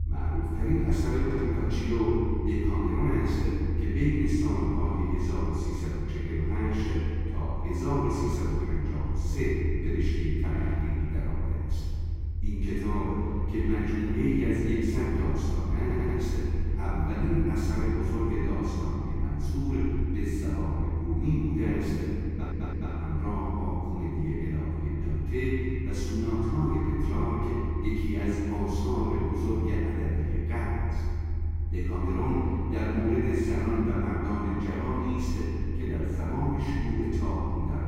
معروف ترین اثر بوکاچیو دکامرون است که بین سالهای 1348 تا 1353 به رشته تحریر درآمده است. این کتاب که مجموعه ای از یکصد داستان است، اولین اثر بزرگ داستانی منصور به زبان بومی بوده است و همراه با کمدی الهی دانته و سوناتهای های پترارک یکی از آثار بزرگ ادبی غرب است. دکامرون در مورد زنان و مردان جوانی است که در زمان شیوع تا اون در